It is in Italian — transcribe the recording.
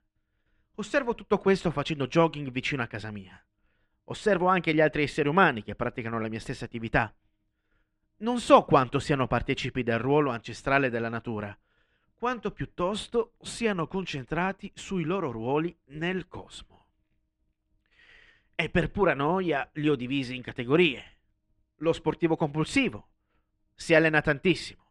Osservo tutto questo facendo jogging vicino a casa mia. Osservo anche gli altri esseri umani che praticano la mia stessa attività. Non so quanto siano partecipi del ruolo ancestrale della natura, quanto piuttosto siano concentrati sui loro ruoli nel cosmo. E per pura noia li ho divisi in categorie. Lo sportivo compulsivo. Si allena tantissimo.